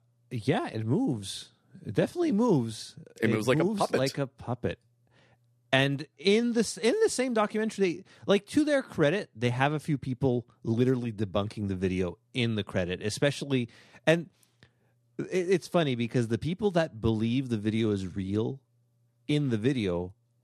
uh yeah, it moves. It definitely moves. It, it was moves like a puppet. Like a puppet. And in this in the same documentary, like to their credit, they have a few people literally debunking the video in the credit, especially. And it's funny because the people that believe the video is real in the video